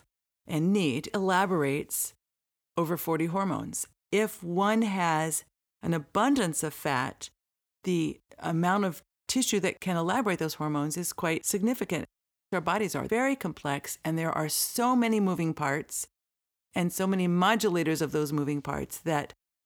and need, elaborates over 40 hormones. If one has an abundance of fat, the amount of tissue that can elaborate those hormones is quite significant. Our bodies are very complex, and there are so many moving parts and so many modulators of those moving parts that